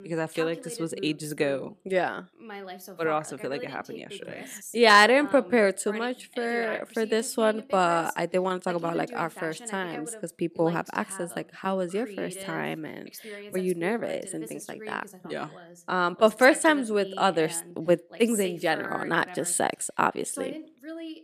because I feel like this was ages ago. Yeah. But it also feel like it happened yesterday. Yeah, I didn't prepare too much for for this one, but I did want to talk about like our first times because people have asked us, like how was your first time and were you nervous and things like that. Yeah. Um, but first times with others with things in general, not just sex, obviously.